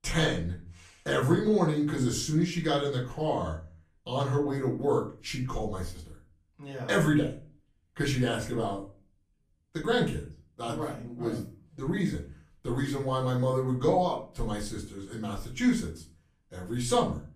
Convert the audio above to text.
ten, every morning. Because as soon as she got in the car, on her way to work, she'd call my sister. Yeah. Every day, because she'd ask about the grandkids. That right. was right. the reason. The reason why my mother would go up to my sisters in Massachusetts every summer